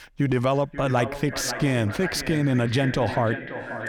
you develop a, like thick skin, thick skin and a gentle heart.